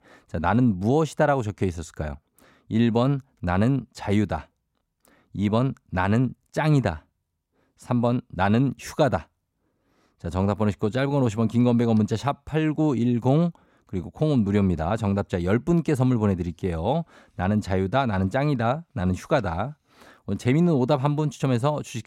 자, 나는 무엇이다라고 적혀 있었을까요? 1번, 나는 자유다. 2번, 나는 짱이다. 3번, 나는 휴가다. 자, 정답번호 19, 짧은 건 50번, 긴건배원 문자, 샵 8910, 그리고 콩은 무료입니다. 정답자 10분께 선물 보내드릴게요. 나는 자유다, 나는 짱이다, 나는 휴가다. 오늘 재밌는 오답 한번 추첨해서